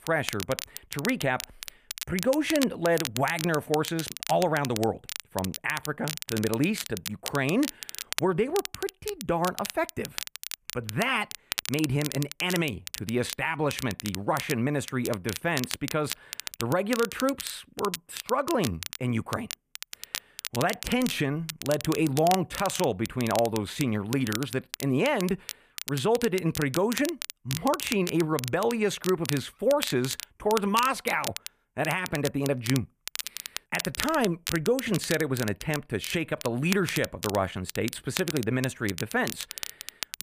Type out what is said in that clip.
But to recap, Prigozhin led Wagner forces all around the world, from Africa to the Middle East to Ukraine, where they were pretty darn effective. But that made him an enemy to the establishment, the Russian Ministry of Defense, because the regular troops were struggling in Ukraine. Well, that tension led to a long tussle between all those senior leaders that, in the end, resulted in Prigozhin marching a rebellious group of his forces towards Moscow. That happened at the end of June. At the time, Prigozhin said it was an attempt to shake up the leadership of the Russian state, specifically the Ministry of Defense.